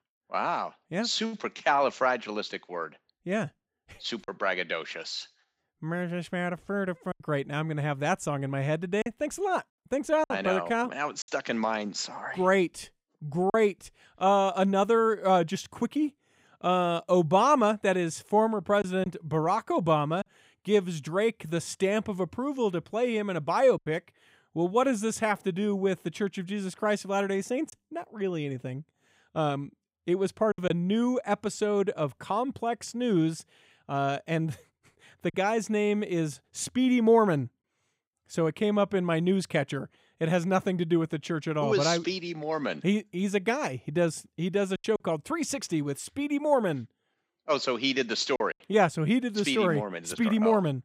Uh, wow. Yeah. Super califragilistic word. Yeah. Super braggadocious. Great. Now I'm gonna have that song in my head today. Thanks a lot. Thanks a lot, I brother. Know. Now it's stuck in mind, sorry. Great. Great. Uh another uh just quickie. Uh, Obama, that is former President Barack Obama, gives Drake the stamp of approval to play him in a biopic. Well, what does this have to do with The Church of Jesus Christ of Latter day Saints? Not really anything. Um, it was part of a new episode of Complex News, uh, and the guy's name is Speedy Mormon. So it came up in my news catcher. It has nothing to do with the church at all. Who is but I, Speedy Mormon. He, he's a guy. He does he does a show called Three Sixty with Speedy Mormon. Oh, so he did the story. Yeah, so he did the Speedy story. Speedy Mormon. Speedy Mormon.